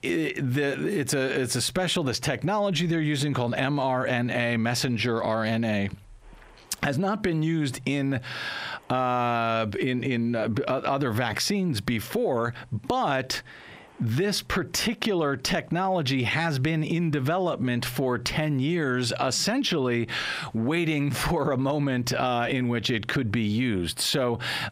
it, the, it's, a, it's a special this technology they're using called mrna messenger rna has not been used in, uh, in, in uh, other vaccines before but this particular technology has been in development for 10 years, essentially waiting for a moment uh, in which it could be used. So uh,